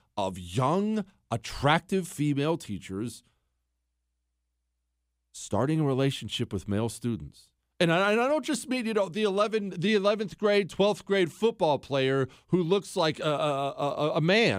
of young, attractive female teachers starting a relationship with male students. And I don't just mean, you know, the eleven, the 11th grade, 12th grade football player who looks like a, a, a, a